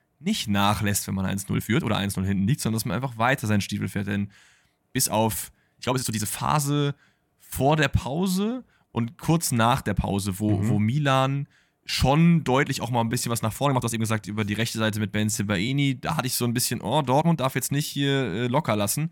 nicht nachlässt, wenn man 1-0 führt oder 1-0 hinten liegt, sondern dass man einfach weiter seinen Stiefel fährt. Denn bis auf, ich glaube, es ist so diese Phase vor der Pause und kurz nach der Pause, wo, mhm. wo Milan schon deutlich auch mal ein bisschen was nach vorne gemacht. Du hast eben gesagt, über die rechte Seite mit Ben Zibaini, da hatte ich so ein bisschen, oh, Dortmund darf jetzt nicht hier locker lassen.